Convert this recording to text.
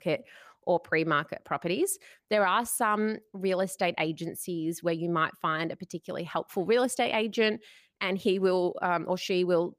or pre market properties. There are some real estate agencies where you might find a particularly helpful real estate agent and he will um, or she will